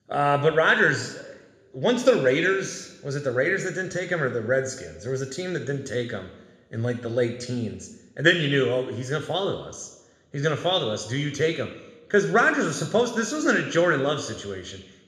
Uh, but Rodgers, once the Raiders, was it the Raiders that didn't take him or the Redskins? There was a team that didn't take him in like the late teens. And then you knew, oh, he's going to follow us. He's going to follow us. Do you take him? Because Rodgers was supposed, this wasn't a Jordan Love situation.